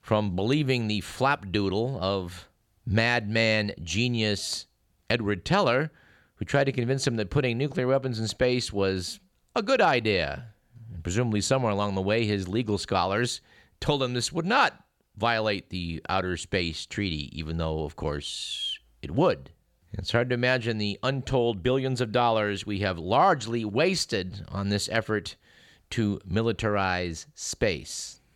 from believing the flapdoodle of madman genius Edward Teller, who tried to convince him that putting nuclear weapons in space was a good idea. And presumably, somewhere along the way, his legal scholars told him this would not violate the Outer Space Treaty, even though, of course, it would. It's hard to imagine the untold billions of dollars we have largely wasted on this effort. To militarize space.